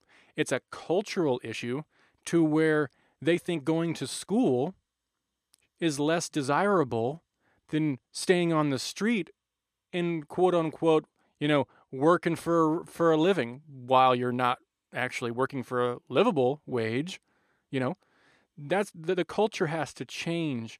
It's a cultural issue to where they think going to school is less desirable than staying on the street and quote unquote, you know, working for for a living while you're not actually working for a livable wage. You know, that's the, the culture has to change.